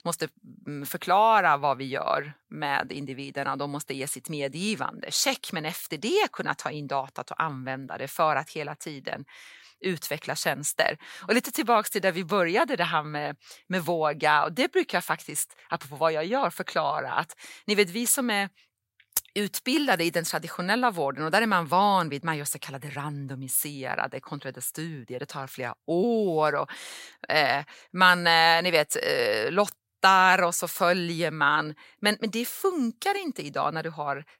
måste förklara vad vi gör med individerna. Och de måste ge sitt medgivande. Check, Men efter det kunna ta in data använda det för att hela tiden utveckla tjänster. Och lite tillbaks till där vi började det här med, med våga och det brukar jag faktiskt, på vad jag gör, förklara att ni vet vi som är utbildade i den traditionella vården och där är man van vid att man gör så kallade randomiserade kontrollerade studier, det tar flera år och eh, man, eh, ni vet eh, lottar och så följer man, men, men det funkar inte idag när du har